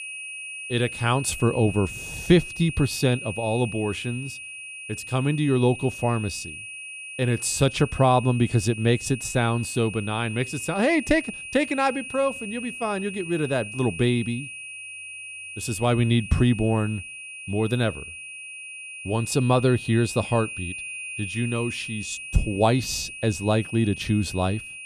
it accounts for over fifty percent of all abortions. It's coming to your local pharmacy, and it's such a problem because it makes it sound so benign. Makes it sound, hey, take take an ibuprofen, you'll be fine. You'll get rid of that little baby. This is why we need preborn more than ever. Once a mother hears the heartbeat, did you know she's twice as likely to choose life?